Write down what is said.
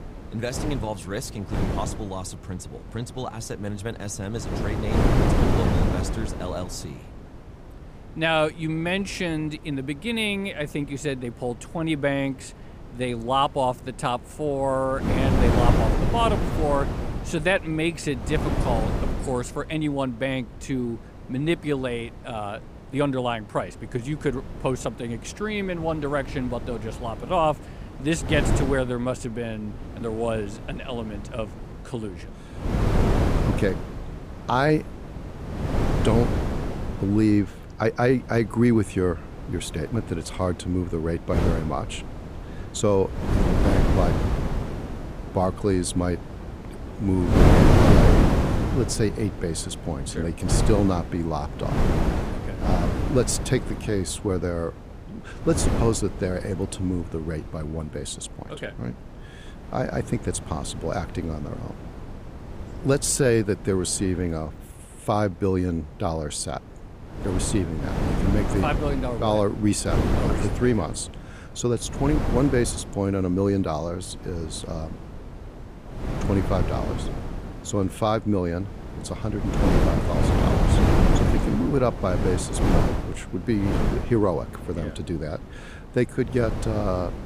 Investing involves risk, including possible loss of principal. Principal Asset Management SM is a trade name of Principal Global Investors LLC. Now, you mentioned in the beginning, I think you said they pull 20 banks, they lop off the top four, and they lop off the bottom four. So that makes it difficult, of course, for any one bank to manipulate. Uh, the underlying price because you could post something extreme in one direction but they'll just lop it off this gets to where there must have been and there was an element of collusion no okay i don't believe i i, I agree with your your statement that it's hard to move the rate by very much so you know a bank like barclays might move the rate by let's say 8 basis points sure. and they can still not be lopped off Okay. Uh, let's take the case where they're. Let's suppose that they're able to move the rate by one basis point. Okay. Right. I, I think that's possible acting on their own. Let's say that they're receiving a five billion dollar set. They're receiving that, and they can make the a five billion dollar win? reset after oh, uh, uh, three okay. months. So that's twenty one basis point on a million dollars is um, twenty five dollars. So in five million. It's one hundred and twenty-five thousand dollars. So if they can move it up by a basis point, which would be heroic for them yeah. to do that, they could get uh,